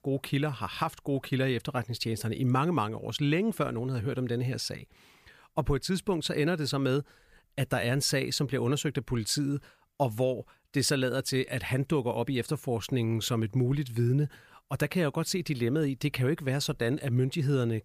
gode kilder, har haft gode kilder i efterretningstjenesterne i mange, mange år, så længe før nogen havde hørt om denne her sag. Og på et tidspunkt så ender det så med, at der er en sag, som bliver undersøgt af politiet, og hvor det så lader til, at han dukker op i efterforskningen som et muligt vidne. Og der kan jeg jo godt se dilemmaet i, det kan jo ikke være sådan, at myndighederne